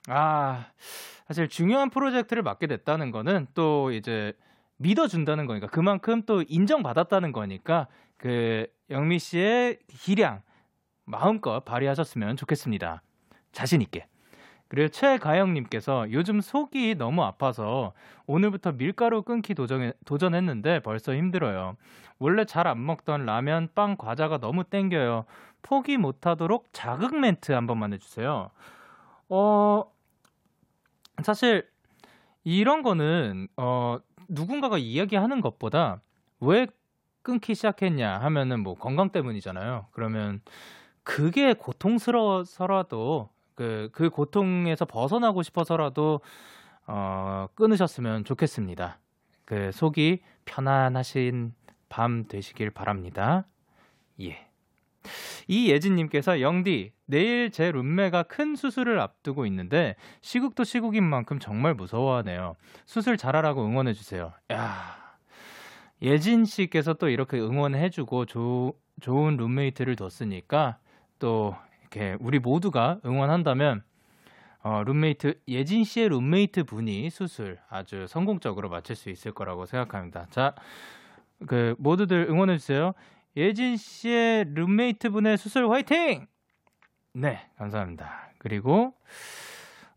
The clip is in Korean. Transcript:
아. 사실 중요한 프로젝트를 맡게 됐다는 거는 또 이제 믿어 준다는 거니까. 그만큼 또 인정받았다는 거니까. 그 영미 씨의 기량, 마음껏 발휘하셨으면 좋겠습니다. 자신 있게 그리고 최가영님께서 요즘 속이 너무 아파서 오늘부터 밀가루 끊기 도전했는데 벌써 힘들어요. 원래 잘안 먹던 라면, 빵, 과자가 너무 땡겨요. 포기 못하도록 자극 멘트 한 번만 해주세요. 어, 사실, 이런 거는, 어, 누군가가 이야기하는 것보다 왜 끊기 시작했냐 하면은 뭐 건강 때문이잖아요. 그러면 그게 고통스러워서라도 그그 그 고통에서 벗어나고 싶어서라도 어 끊으셨으면 좋겠습니다. 그 속이 편안하신 밤 되시길 바랍니다. 예. 이 예진 님께서 영디 내일 제 룸메가 큰 수술을 앞두고 있는데 시국도 시국인 만큼 정말 무서워하네요. 수술 잘 하라고 응원해 주세요. 야. 예진 씨께서 또 이렇게 응원해 주고 좋은 룸메이트를 뒀으니까 또 우리 모두가 응원한다면 어, 룸메이트 예진 씨의 룸메이트 분이 수술 아주 성공적으로 마칠 수 있을 거라고 생각합니다. 자, 그 모두들 응원해 주세요. 예진 씨의 룸메이트 분의 수술 화이팅! 네, 감사합니다. 그리고